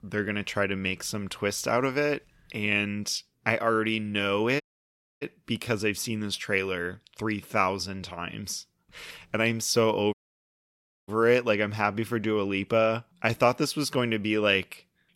They're gonna try to make some twist out of it, and I already know it because I've seen this trailer three thousand times. And I'm so over it. Like I'm happy for Dua Lipa. I thought this was going to be like